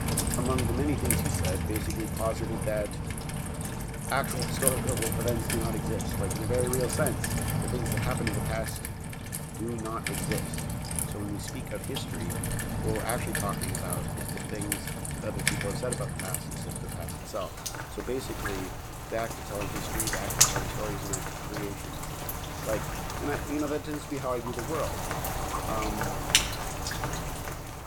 among the many things he said, basically posited that actual historical events do not exist. Like, in a very real sense, the things that happened in the past do not exist. So, when we speak of history, what we're actually talking about is the things that other people have said about the past instead of the past itself. So, basically, the act of telling history, the act of telling a story is an act of creation. Like, and I, you know, that tends to be how I view the world. Um,